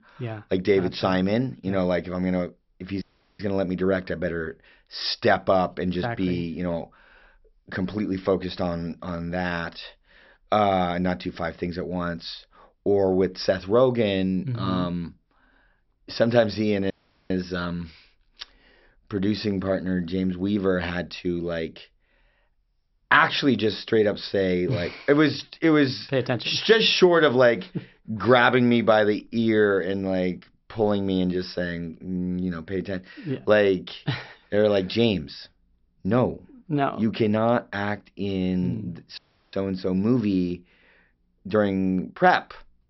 like David Simon, you know, like if I'm gonna if he's gonna let me direct, I better step up and just be, you know, completely focused on on that and not do five things at once. Or with Seth Rogen, Mm -hmm. um, sometimes he and his. producing partner James Weaver had to like actually just straight up say like it was it was pay attention just short of like grabbing me by the ear and like pulling me and just saying you know pay attention. Yeah. Like they were like James, no. No. You cannot act in so-and-so movie during prep.